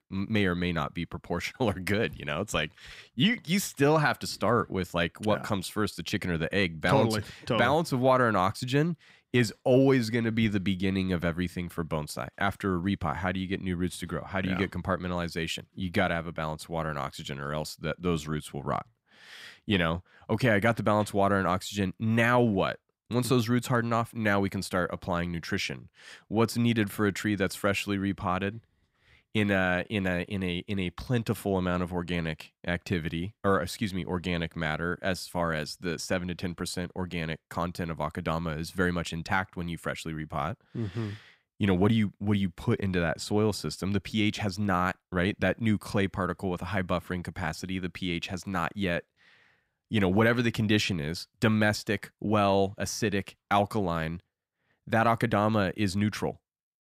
may or may not be proportional or good you know it's like you you still have to start with like what yeah. comes first the chicken or the egg balance totally, totally. balance of water and oxygen is always going to be the beginning of everything for bonsai after a repot how do you get new roots to grow how do yeah. you get compartmentalization you got to have a balance water and oxygen or else the, those roots will rot you know okay i got the balance water and oxygen now what once those roots harden off, now we can start applying nutrition. What's needed for a tree that's freshly repotted? In a in a in a in a plentiful amount of organic activity, or excuse me, organic matter. As far as the seven to ten percent organic content of akadama is very much intact when you freshly repot. Mm-hmm. You know what do you what do you put into that soil system? The pH has not right that new clay particle with a high buffering capacity. The pH has not yet. You know, whatever the condition is, domestic, well, acidic, alkaline, that Akadama is neutral.